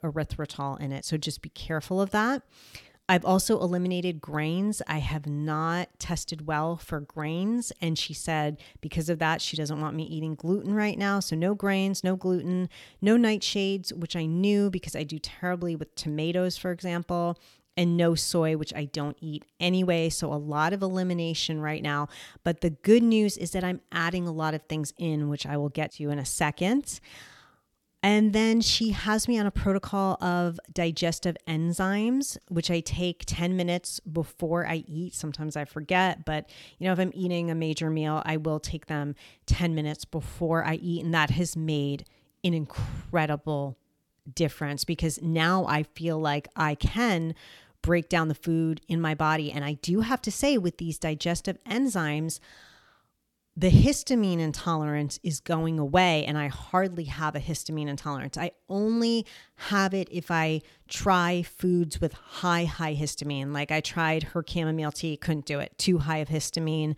erythritol in it. So just be careful of that. I've also eliminated grains. I have not tested well for grains. And she said, because of that, she doesn't want me eating gluten right now. So no grains, no gluten, no nightshades, which I knew because I do terribly with tomatoes, for example. And no soy, which I don't eat anyway, so a lot of elimination right now. But the good news is that I'm adding a lot of things in, which I will get to you in a second. And then she has me on a protocol of digestive enzymes, which I take 10 minutes before I eat. Sometimes I forget, but you know, if I'm eating a major meal, I will take them 10 minutes before I eat. And that has made an incredible difference because now I feel like I can Break down the food in my body. And I do have to say, with these digestive enzymes, the histamine intolerance is going away. And I hardly have a histamine intolerance. I only have it if I try foods with high, high histamine. Like I tried her chamomile tea, couldn't do it, too high of histamine.